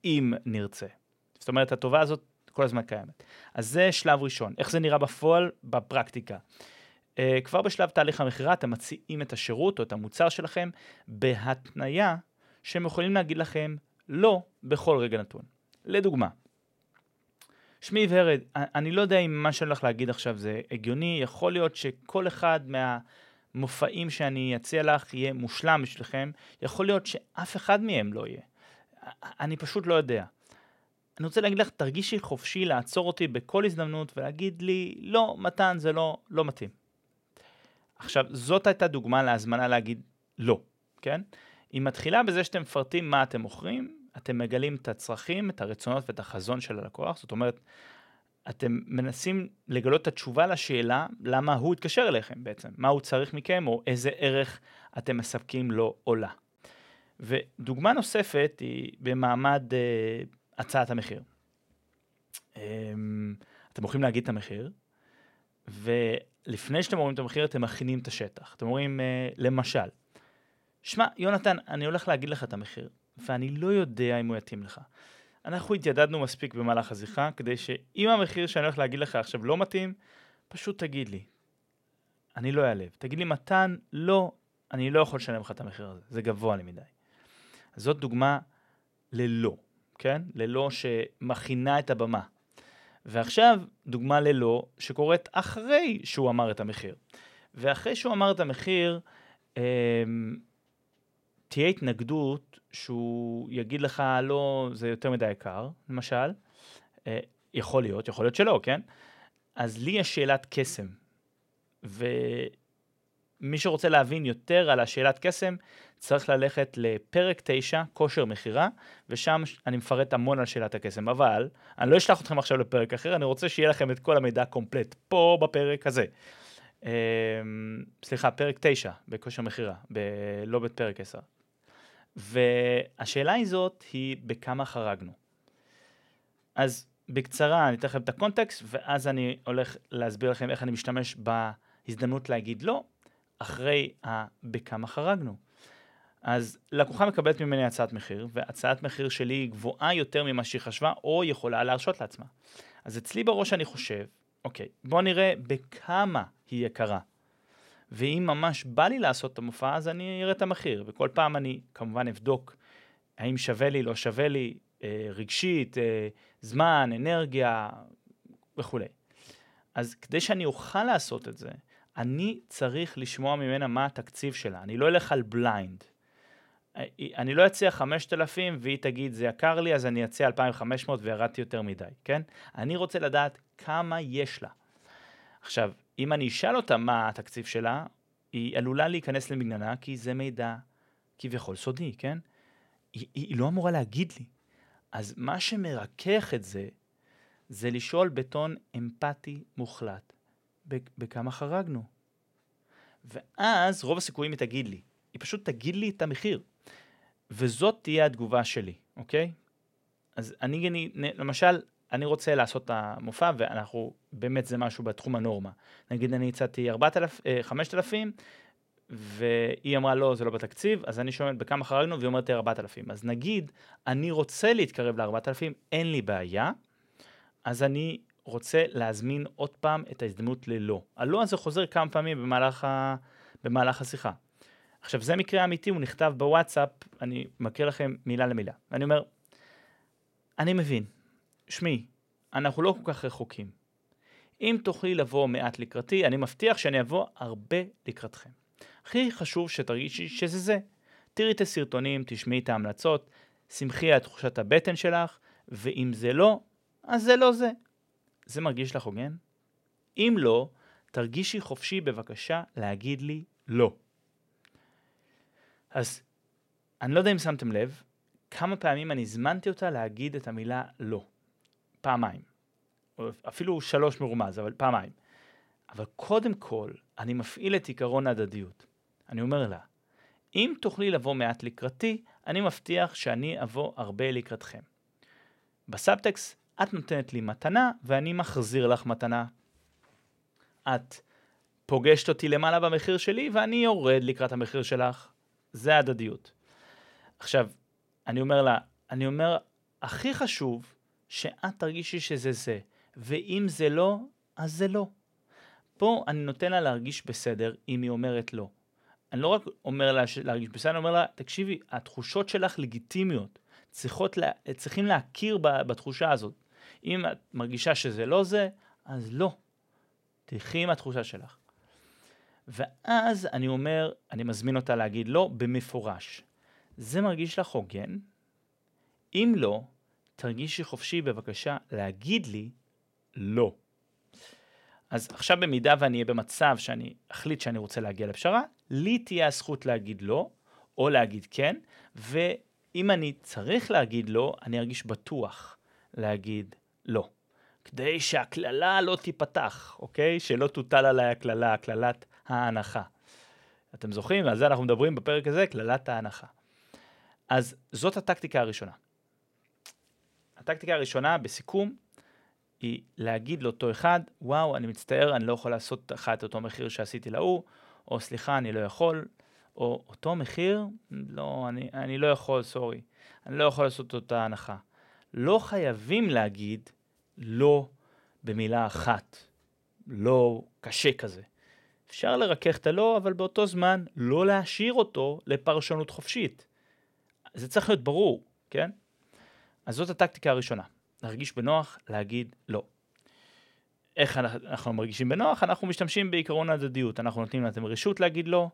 אם נרצה. זאת אומרת, הטובה הזאת כל הזמן קיימת. אז זה שלב ראשון. איך זה נראה בפועל? בפרקטיקה. כבר בשלב תהליך המכירה, אתם מציעים את השירות או את המוצר שלכם בהתניה שהם יכולים להגיד לכם לא בכל רגע נתון. לדוגמה. שמי ורד, אני לא יודע אם מה שאני הולך להגיד עכשיו זה הגיוני, יכול להיות שכל אחד מהמופעים שאני אציע לך יהיה מושלם בשבילכם, יכול להיות שאף אחד מהם לא יהיה. אני פשוט לא יודע. אני רוצה להגיד לך, תרגישי חופשי לעצור אותי בכל הזדמנות ולהגיד לי, לא, מתן, זה לא, לא מתאים. עכשיו, זאת הייתה דוגמה להזמנה להגיד לא, כן? היא מתחילה בזה שאתם מפרטים מה אתם מוכרים. אתם מגלים את הצרכים, את הרצונות ואת החזון של הלקוח, זאת אומרת, אתם מנסים לגלות את התשובה לשאלה, למה הוא התקשר אליכם בעצם, מה הוא צריך מכם, או איזה ערך אתם מספקים לו או לה. ודוגמה נוספת היא במעמד אה, הצעת המחיר. אה, אתם יכולים להגיד את המחיר, ולפני שאתם רואים את המחיר, אתם מכינים את השטח. אתם אומרים, אה, למשל, שמע, יונתן, אני הולך להגיד לך את המחיר. ואני לא יודע אם הוא יתאים לך. אנחנו התיידדנו מספיק במהלך הזיכה, כדי שאם המחיר שאני הולך להגיד לך עכשיו לא מתאים, פשוט תגיד לי. אני לא אעלב. תגיד לי מתן, לא, אני לא יכול לשלם לך את המחיר הזה, זה גבוה למידי. אז זאת דוגמה ללא, כן? ללא שמכינה את הבמה. ועכשיו, דוגמה ללא שקורית אחרי שהוא אמר את המחיר. ואחרי שהוא אמר את המחיר, אמ... אה, תהיה התנגדות שהוא יגיד לך לא, זה יותר מדי יקר, למשל. יכול להיות, יכול להיות שלא, כן? אז לי יש שאלת קסם. ומי שרוצה להבין יותר על השאלת קסם, צריך ללכת לפרק 9, כושר מכירה, ושם אני מפרט המון על שאלת הקסם. אבל, אני לא אשלח אתכם עכשיו לפרק אחר, אני רוצה שיהיה לכם את כל המידע הקומפלט, פה בפרק הזה. סליחה, פרק 9, בכושר מכירה, ב- לא בפרק 10. והשאלה היא זאת, היא, בכמה חרגנו? אז בקצרה, אני אתן לכם את הקונטקסט, ואז אני הולך להסביר לכם איך אני משתמש בהזדמנות להגיד לא, אחרי ה-בכמה חרגנו. אז לקוחה מקבלת ממני הצעת מחיר, והצעת מחיר שלי היא גבוהה יותר ממה שהיא חשבה, או יכולה להרשות לעצמה. אז אצלי בראש אני חושב, אוקיי, בואו נראה בכמה היא יקרה. ואם ממש בא לי לעשות את המופע, אז אני אראה את המחיר. וכל פעם אני כמובן אבדוק האם שווה לי, לא שווה לי, אה, רגשית, אה, זמן, אנרגיה וכולי. אז כדי שאני אוכל לעשות את זה, אני צריך לשמוע ממנה מה התקציב שלה. אני לא אלך על בליינד. אני לא אציע 5,000 והיא תגיד, זה יקר לי, אז אני אציע 2,500 וירדתי יותר מדי, כן? אני רוצה לדעת כמה יש לה. עכשיו, אם אני אשאל אותה מה התקציב שלה, היא עלולה להיכנס למגננה, כי זה מידע כביכול סודי, כן? היא, היא, היא לא אמורה להגיד לי. אז מה שמרכך את זה, זה לשאול בטון אמפתי מוחלט, ב, בכמה חרגנו? ואז רוב הסיכויים היא תגיד לי. היא פשוט תגיד לי את המחיר. וזאת תהיה התגובה שלי, אוקיי? אז אני, אני, אני למשל, אני רוצה לעשות את המופע, ואנחנו, באמת זה משהו בתחום הנורמה. נגיד אני הצעתי 5,000, והיא אמרה לא, זה לא בתקציב, אז אני שואל בכמה חרגנו, והיא אומרת 4,000. אז נגיד, אני רוצה להתקרב ל-4,000, אין לי בעיה, אז אני רוצה להזמין עוד פעם את ההזדמנות ללא. הלא הזה חוזר כמה פעמים במהלך, ה... במהלך השיחה. עכשיו זה מקרה אמיתי, הוא נכתב בוואטסאפ, אני מקריא לכם מילה למילה. ואני אומר, אני מבין. שמי, אנחנו לא כל כך רחוקים. אם תוכלי לבוא מעט לקראתי, אני מבטיח שאני אבוא הרבה לקראתכם. הכי חשוב שתרגישי שזה זה. תראי את הסרטונים, תשמעי את ההמלצות, שמחי על תחושת הבטן שלך, ואם זה לא, אז זה לא זה. זה מרגיש לך הוגן? אם לא, תרגישי חופשי בבקשה להגיד לי לא. אז אני לא יודע אם שמתם לב כמה פעמים אני הזמנתי אותה להגיד את המילה לא. פעמיים, אפילו שלוש מרומז, אבל פעמיים. אבל קודם כל, אני מפעיל את עיקרון ההדדיות. אני אומר לה, אם תוכלי לבוא מעט לקראתי, אני מבטיח שאני אבוא הרבה לקראתכם. בסאבטקסט, את נותנת לי מתנה ואני מחזיר לך מתנה. את פוגשת אותי למעלה במחיר שלי ואני יורד לקראת המחיר שלך. זה ההדדיות. עכשיו, אני אומר לה, אני אומר, הכי חשוב, שאת תרגישי שזה זה, ואם זה לא, אז זה לא. פה אני נותן לה להרגיש בסדר אם היא אומרת לא. אני לא רק אומר לה להרגיש בסדר, אני אומר לה, תקשיבי, התחושות שלך לגיטימיות. לה, צריכים להכיר בה, בתחושה הזאת. אם את מרגישה שזה לא זה, אז לא. תחי עם התחושה שלך. ואז אני אומר, אני מזמין אותה להגיד לא במפורש. זה מרגיש לך הוגן. אם לא, תרגישי חופשי בבקשה להגיד לי לא. אז עכשיו במידה ואני אהיה במצב שאני אחליט שאני רוצה להגיע לפשרה, לי תהיה הזכות להגיד לא, או להגיד כן, ואם אני צריך להגיד לא, אני ארגיש בטוח להגיד לא. כדי שהקללה לא תיפתח, אוקיי? שלא תוטל עליי הקללה, הקללת ההנחה. אתם זוכרים? על זה אנחנו מדברים בפרק הזה, קללת ההנחה. אז זאת הטקטיקה הראשונה. הטקטיקה הראשונה, בסיכום, היא להגיד לאותו לא אחד, וואו, אני מצטער, אני לא יכול לעשות לך את אותו מחיר שעשיתי להוא, או סליחה, אני לא יכול, או אותו מחיר, לא, אני, אני לא יכול, סורי, אני לא יכול לעשות אותה הנחה. לא חייבים להגיד לא במילה אחת, לא קשה כזה. אפשר לרכך את הלא, אבל באותו זמן, לא להשאיר אותו לפרשנות חופשית. זה צריך להיות ברור, כן? אז זאת הטקטיקה הראשונה, להרגיש בנוח להגיד לא. איך אנחנו מרגישים בנוח? אנחנו משתמשים בעקרון הדדיות, אנחנו נותנים לך רשות להגיד לא,